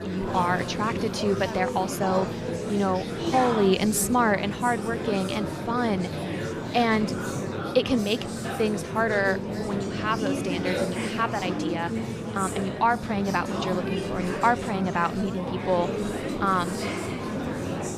You are attracted to, but they're also, you know, holy and smart and hardworking and fun. And it can make things harder when you have those standards and you have that idea um, and you are praying about what you're looking for and you are praying about meeting people. Um,